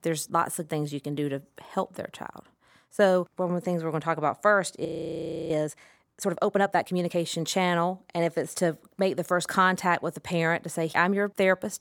there's lots of things you can do to help their child. So, one of the things we're going to talk about first is sort of open up that communication channel. And if it's to make the first contact with the parent to say, I'm your